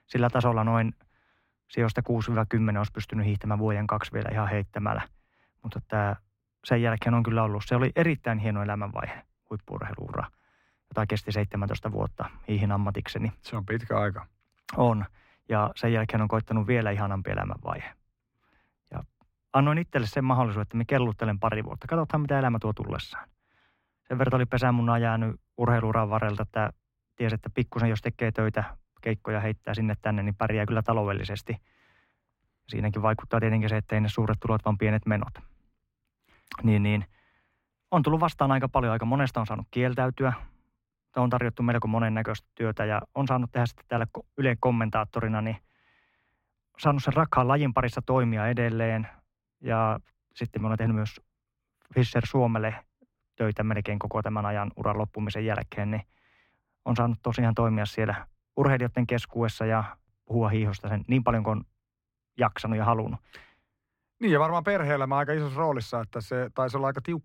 sillä tasolla noin sijoista 6-10 olisi pystynyt hiihtämään vuoden kaksi vielä ihan heittämällä. Mutta sen jälkeen on kyllä ollut. Se oli erittäin hieno elämänvaihe, ja jota kesti 17 vuotta hiihin ammatikseni. Se on pitkä aika. On. Ja sen jälkeen on koittanut vielä ihanampi elämänvaihe annoin itselle sen mahdollisuuden, että me kelluttelen pari vuotta. Katsotaan, mitä elämä tuo tullessaan. Sen verran oli pesä mun jäänyt urheiluraan varrelta, että tiesi, että pikkusen jos tekee töitä, keikkoja heittää sinne tänne, niin pärjää kyllä taloudellisesti. Siinäkin vaikuttaa tietenkin se, että ei ne suuret tulot, vaan pienet menot. Niin, niin. On tullut vastaan aika paljon, aika monesta on saanut kieltäytyä. Tämä on tarjottu melko näköistä työtä ja on saanut tehdä sitten täällä yleen kommentaattorina, niin saanut sen rakkaan lajin parissa toimia edelleen. Ja sitten me ollaan tehnyt myös Fisher Suomelle töitä melkein koko tämän ajan uran loppumisen jälkeen. Niin on saanut tosiaan toimia siellä urheilijoiden keskuudessa ja puhua hiihosta sen niin paljon kuin on jaksanut ja halunnut. Niin ja varmaan perheellä mä aika isossa roolissa, että se taisi olla aika